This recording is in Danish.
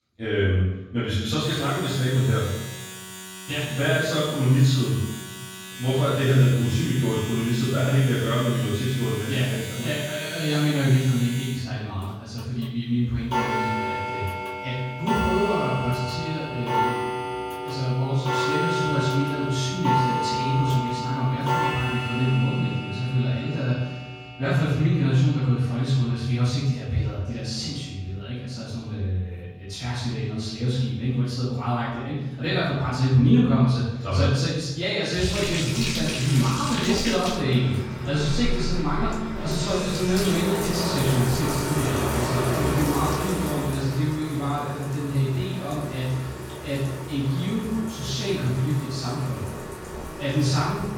men hvis vi så skal snakke om det statement her. Ja. Hvad er det så af kolonitiden? Hvorfor er det her den usynliggjorte kolonitid? Hvad har det egentlig at gøre med minoritetsgjorte mennesker ja. i dagens Danmark? Ja, og jeg, og jeg mener i virkeligheden ikke, ikke, særlig meget. Altså, fordi min pointe er jo ligesom, at, øh, at hun prøver at portrættere øh, altså, vores slavehistorie som en eller anden usynligt øh, tabu, som vi ikke snakker om. Og jeg føler bare, at vi har fået ned med modmælken. Altså, jeg føler, at alle, der i hvert fald for min generation, der er gået i folkeskolen, altså vi har også set de der billeder, de der sindssyge billeder, ikke? Altså sådan nogle øh, tværsnit af et eller andet slaveskib, ikke? Hvor de sidder på radræk der, ikke? Og det er i hvert fald brændt sig ind på min ukommelse. Så, så, så, ja, ja, så altså, jeg tror, det gælder de fleste danskere. Vi er meget bevidste om det egentlig. Altså, jeg synes ikke, det sådan mangler. Og så tror jeg, altså nu nævnte du jo intersektionalitet tidligere, ikke? Altså, og det, det, er jo meget fint ord, men altså det er jo egentlig bare altså, den her idé om, at, at en given social konflikt i et samfund, er den samme